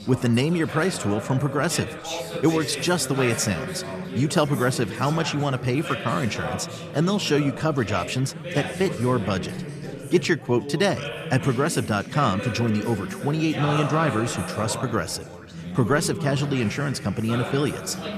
with the Name Your Price tool from Progressive. It works just the way it sounds. You tell Progressive how much you want to pay for car insurance, and they'll show you coverage options that fit your budget. Get your quote today at progressive.com to join the over 28 million drivers who trust Progressive. Progressive Casualty Insurance Company and Affiliates.